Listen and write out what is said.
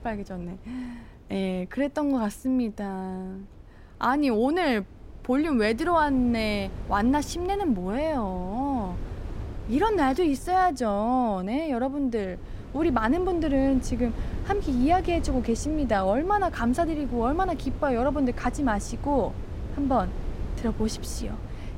예 그랬던 것 같습니다 아니 오늘 볼륨 왜 들어왔네 왔나 심내는 뭐예요 이런 날도 있어야죠 네 여러분들 우리 많은 분들은 지금 함께 이야기해주고 계십니다 얼마나 감사드리고 얼마나 기뻐요 여러분들 가지 마시고 한번 들어보십시오.